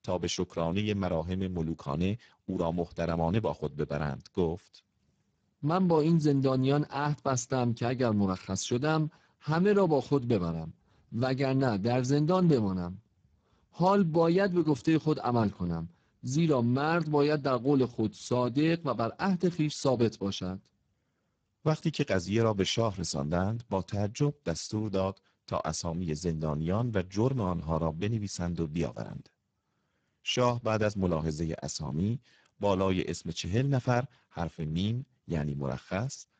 تا به شکرانه مراهم ملوکانه او را محترمانه با خود ببرند گفت من با این زندانیان عهد بستم که اگر مرخص شدم همه را با خود ببرم وگر نه در زندان بمانم حال باید به گفته خود عمل کنم زیرا مرد باید در قول خود صادق و بر عهد خیش ثابت باشد وقتی که قضیه را به شاه رساندند با تعجب دستور داد تا اسامی زندانیان و جرم آنها را بنویسند و بیاورند شاه بعد از ملاحظه اسامی بالای اسم چهل نفر حرف میم یعنی مرخص